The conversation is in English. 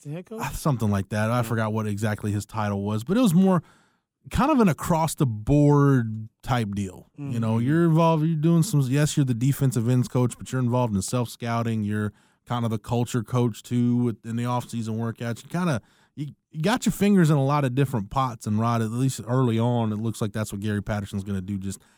head coach? Uh, something like that. I yeah. forgot what exactly his title was, but it was more. Kind of an across-the-board type deal, mm-hmm. you know. You're involved. You're doing some. Yes, you're the defensive ends coach, but you're involved in self-scouting. You're kind of the culture coach too in the offseason season You Kind of, you got your fingers in a lot of different pots. And rods. at least early on, it looks like that's what Gary Patterson's going to do. Just